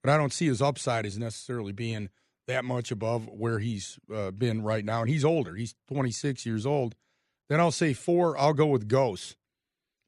I don't see his upside as necessarily being that much above where he's uh, been right now. And he's older, he's 26 years old. Then I'll say four I'll go with Ghosts.